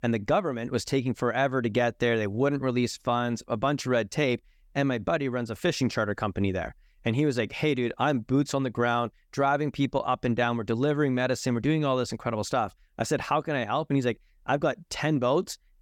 and the government was taking forever to get there. They wouldn't release funds, a bunch of red tape. And my buddy runs a fishing charter company there. And he was like, Hey, dude, I'm boots on the ground, driving people up and down. We're delivering medicine. We're doing all this incredible stuff. I said, How can I help? And he's like, I've got 10 boats,